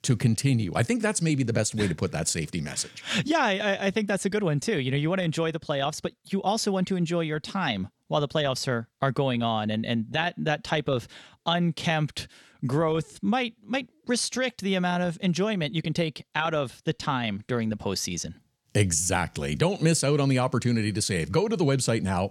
to continue. I think that's maybe the best way to put that safety message. Yeah, I, I think that's a good one too. You know, you want to enjoy the playoffs, but you also want to enjoy your time. While the playoffs are, are going on and, and that that type of unkempt growth might might restrict the amount of enjoyment you can take out of the time during the postseason. Exactly. Don't miss out on the opportunity to save. Go to the website now,